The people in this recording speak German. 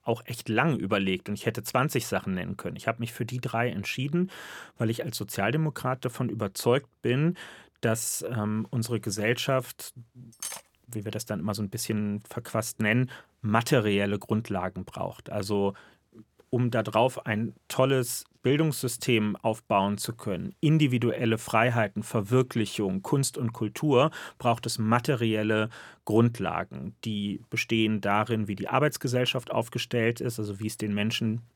auch echt lang überlegt. Und ich hätte 20 Sachen nennen können. Ich habe mich für die drei entschieden, weil ich als Sozialdemokrat davon überzeugt bin, dass ähm, unsere Gesellschaft wie wir das dann immer so ein bisschen verquast nennen, materielle Grundlagen braucht. Also um darauf ein tolles Bildungssystem aufbauen zu können, individuelle Freiheiten, Verwirklichung, Kunst und Kultur, braucht es materielle Grundlagen, die bestehen darin, wie die Arbeitsgesellschaft aufgestellt ist, also wie es den Menschen